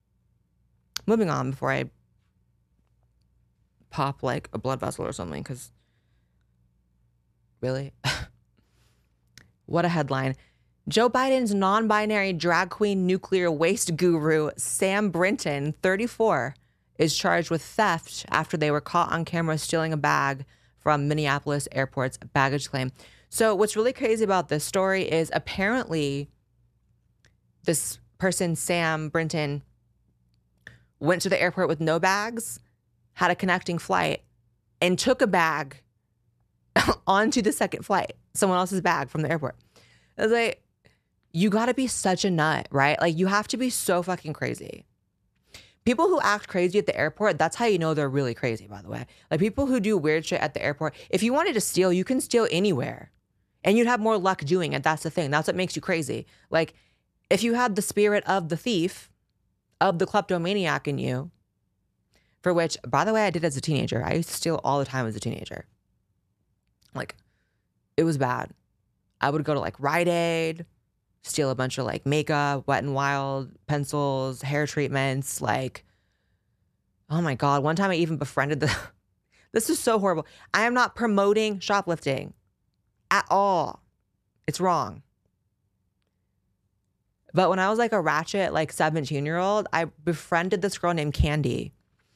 Moving on before I pop like a blood vessel or something, because really? what a headline. Joe Biden's non binary drag queen nuclear waste guru, Sam Brinton, 34, is charged with theft after they were caught on camera stealing a bag. From Minneapolis Airport's baggage claim. So, what's really crazy about this story is apparently, this person, Sam Brinton, went to the airport with no bags, had a connecting flight, and took a bag onto the second flight, someone else's bag from the airport. I was like, you gotta be such a nut, right? Like, you have to be so fucking crazy. People who act crazy at the airport, that's how you know they're really crazy, by the way. Like people who do weird shit at the airport, if you wanted to steal, you can steal anywhere and you'd have more luck doing it. That's the thing. That's what makes you crazy. Like if you had the spirit of the thief, of the kleptomaniac in you, for which, by the way, I did as a teenager, I used to steal all the time as a teenager. Like it was bad. I would go to like Rite Aid steal a bunch of like makeup wet and wild pencils hair treatments like oh my god one time i even befriended the this is so horrible i am not promoting shoplifting at all it's wrong but when i was like a ratchet like 17 year old i befriended this girl named candy